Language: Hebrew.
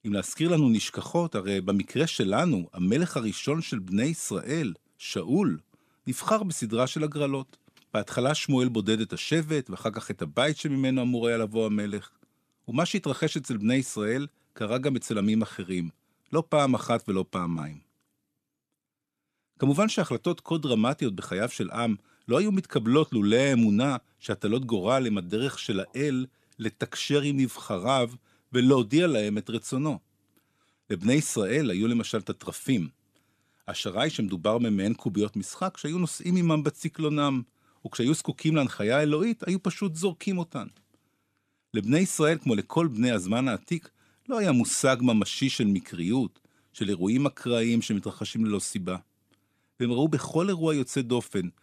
אם להזכיר לנו נשכחות, הרי במקרה שלנו, המלך הראשון של בני ישראל, שאול, נבחר בסדרה של הגרלות. בהתחלה שמואל בודד את השבט, ואחר כך את הבית שממנו אמור היה לבוא המלך. ומה שהתרחש אצל בני ישראל, קרה גם אצל עמים אחרים, לא פעם אחת ולא פעמיים. כמובן שהחלטות כה דרמטיות בחייו של עם לא היו מתקבלות לולא האמונה שהטלות גורל הן הדרך של האל לתקשר עם נבחריו ולהודיע להם את רצונו. לבני ישראל היו למשל תטרפים. השראי שמדובר במעין קוביות משחק שהיו נושאים עמם בציקלונם וכשהיו זקוקים להנחיה האלוהית היו פשוט זורקים אותן. לבני ישראל, כמו לכל בני הזמן העתיק, לא היה מושג ממשי של מקריות, של אירועים אקראיים שמתרחשים ללא סיבה. והם ראו בכל אירוע יוצא דופן,